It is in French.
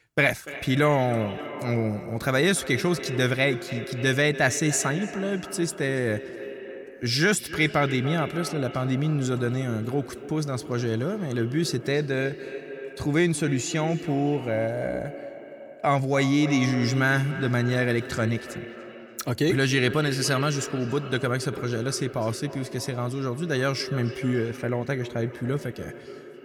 Bref, puis là, on, on, on travaillait sur quelque chose qui, devrait, qui, qui devait être assez simple. Puis c'était juste pré-pandémie. En plus, là, la pandémie nous a donné un gros coup de pouce dans ce projet-là, mais le but c'était de trouver une solution pour. Euh, Envoyer des jugements de manière électronique. T'sais. OK. Puis là, je n'irai pas nécessairement jusqu'au bout de comment que ce projet-là s'est passé puis où est-ce que c'est rendu aujourd'hui. D'ailleurs, je suis même plus. Euh, fait longtemps que je ne travaille plus là, fait que